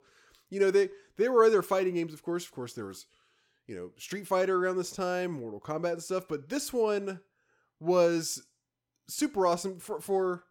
You know, they there were other fighting games, of course. Of course, there was you know Street Fighter around this time, Mortal Kombat and stuff, but this one was. Super awesome for,